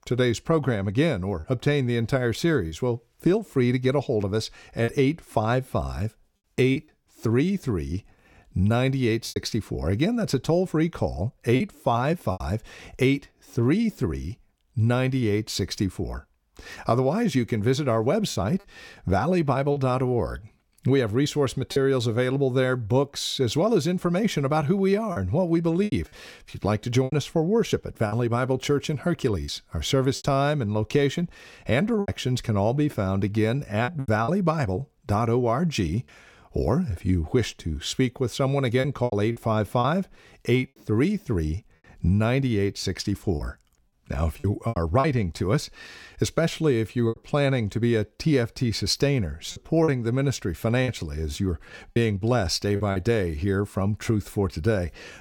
today's program again or obtain the entire series. Well, feel free to get a hold of us at 855-833-9864. Again, that's a toll-free call. 855-833 9864. Otherwise, you can visit our website, valleybible.org. We have resource materials available there, books, as well as information about who we are and what we believe. If you'd like to join us for worship at Valley Bible Church in Hercules, our service time and location and directions can all be found again at valleybible.org. Or if you wish to speak with someone again, call 855 833 9864. Now, if you are writing to us, especially if you are planning to be a TFT sustainer, supporting the ministry financially as you're being blessed day by day here from Truth for Today,